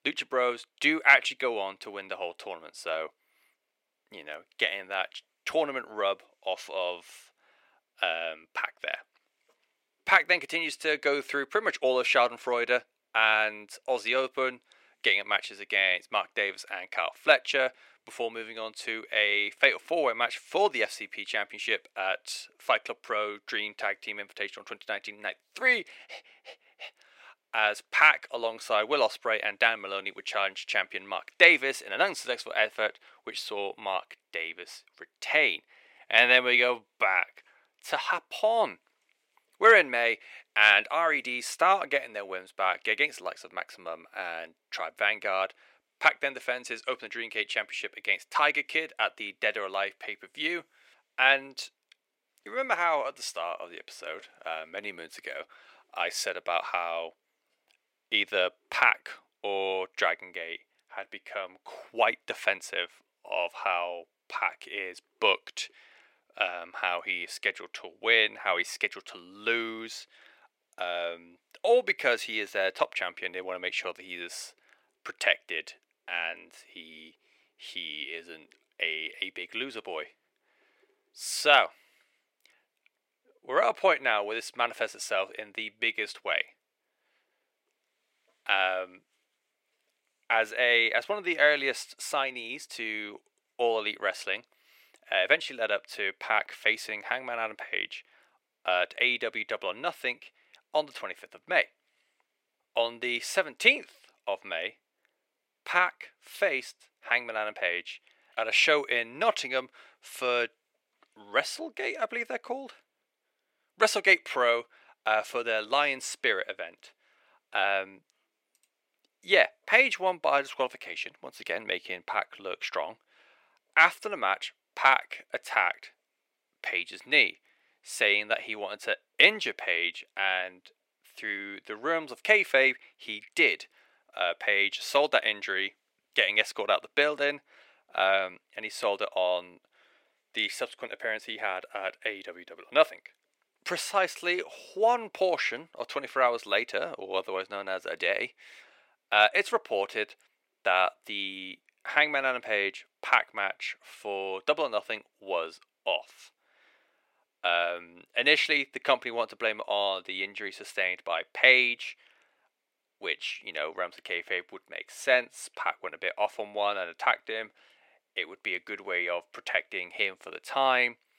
Lucha Bros do actually go on to win the whole tournament. So you know, getting that tournament rub off of um, Pack there. Pack then continues to go through pretty much all of Schadenfreude and Aussie Open, getting up matches against Mark Davis and Carl Fletcher before moving on to a fatal four-way match for the FCP Championship at Fight Club Pro Dream Tag Team Invitational 2019 Night 3. As Pack alongside Will Ospreay and Dan Maloney would challenge champion Mark Davis in an unsuccessful effort, which saw Mark Davis retain. And then we go back to Hapon. We're in May, and RED start getting their whims back against the likes of Maximum and Tribe Vanguard. Pack then defences open the dreamgate Championship against Tiger Kid at the Dead or Alive pay per view, and you remember how at the start of the episode, uh, many moons ago, I said about how either Pack or Dragon Gate had become quite defensive of how Pack is booked. Um, how he's scheduled to win, how he's scheduled to lose, um, all because he is their top champion. They want to make sure that he is protected and he he isn't a, a big loser boy. So, we're at a point now where this manifests itself in the biggest way. Um, as, a, as one of the earliest signees to All Elite Wrestling, Eventually led up to Pack facing Hangman Adam Page at AEW Double or Nothing on the twenty fifth of May. On the seventeenth of May, Pack faced Hangman Adam Page at a show in Nottingham for WrestleGate, I believe they're called WrestleGate Pro, uh, for their Lion Spirit event. Um, yeah, Page won by disqualification once again, making Pack look strong. After the match. Pack attacked Paige's knee, saying that he wanted to injure Paige. And through the rooms of Kayfabe, he did. Uh, Paige sold that injury, getting escorted out of the building, um, and he sold it on the subsequent appearance he had at aWW or Nothing. Precisely one portion, or 24 hours later, or otherwise known as a day, uh, it's reported that the Hangman Adam Page pack match for double or nothing was off. Um, initially, the company wanted to blame it on the injury sustained by Page, which you know, Rams of Kayfabe would make sense. Pack went a bit off on one and attacked him, it would be a good way of protecting him for the time.